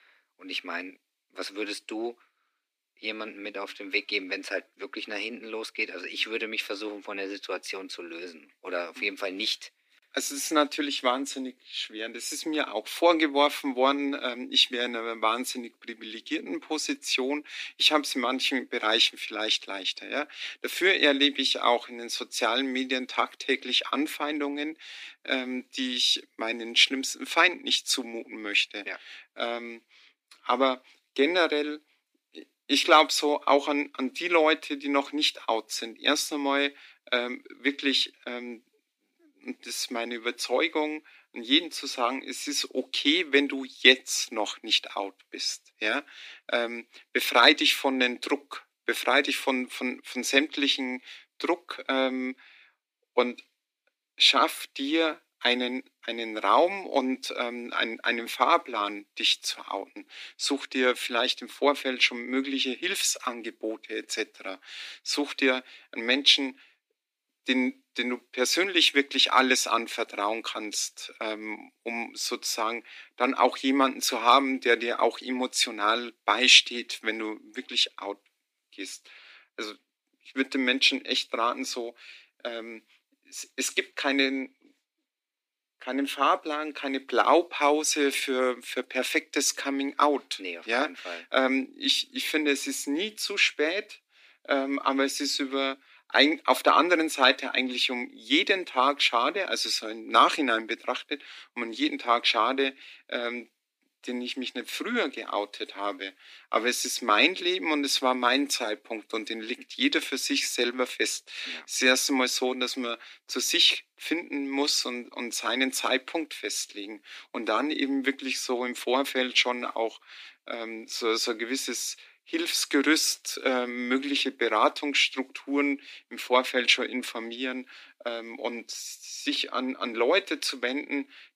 und ich meine, was würdest du jemanden mit auf den Weg geben, wenn es halt wirklich nach hinten losgeht? Also ich würde mich versuchen von der Situation zu lösen oder auf jeden Fall nicht also es ist natürlich wahnsinnig schwer. und Das ist mir auch vorgeworfen worden. Ähm, ich wäre in einer wahnsinnig privilegierten Position. Ich habe es in manchen Bereichen vielleicht leichter. Ja? Dafür erlebe ich auch in den sozialen Medien tagtäglich Anfeindungen, ähm, die ich meinen schlimmsten Feind nicht zumuten möchte. Ja. Ähm, aber generell, ich glaube so auch an, an die Leute, die noch nicht out sind, erst einmal ähm, wirklich. Ähm, und das ist meine Überzeugung, an um jeden zu sagen, es ist okay, wenn du jetzt noch nicht out bist. ja ähm, Befrei dich von dem Druck, befrei dich von, von, von sämtlichen Druck ähm, und schaff dir einen, einen Raum und ähm, einen, einen Fahrplan, dich zu outen. Such dir vielleicht im Vorfeld schon mögliche Hilfsangebote etc. Such dir einen Menschen. Den, den du persönlich wirklich alles anvertrauen kannst, ähm, um sozusagen dann auch jemanden zu haben, der dir auch emotional beisteht, wenn du wirklich out gehst. Also ich würde den Menschen echt raten, so: ähm, es, es gibt keinen, keinen Fahrplan, keine Blaupause für, für perfektes Coming Out. Nee, auf jeden ja? Fall. Ähm, ich, ich finde, es ist nie zu spät, ähm, aber es ist über... Ein, auf der anderen Seite eigentlich um jeden Tag schade, also so im Nachhinein betrachtet, um jeden Tag schade, ähm, den ich mich nicht früher geoutet habe. Aber es ist mein Leben und es war mein Zeitpunkt und den legt jeder für sich selber fest. Ja. Das ist erst so, dass man zu sich finden muss und und seinen Zeitpunkt festlegen. Und dann eben wirklich so im Vorfeld schon auch ähm, so, so ein gewisses hilfsgerüst äh, mögliche Beratungsstrukturen im Vorfeld schon informieren ähm, und sich an, an Leute zu wenden,